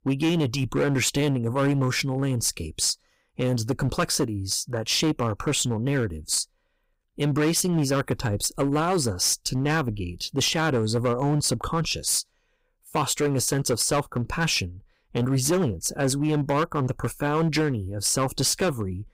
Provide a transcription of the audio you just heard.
we gain a deeper understanding of our emotional landscapes and the complexities that shape our personal narratives. Embracing these archetypes allows us to navigate the shadows of our own subconscious, fostering a sense of self compassion and resilience as we embark on the profound journey of self discovery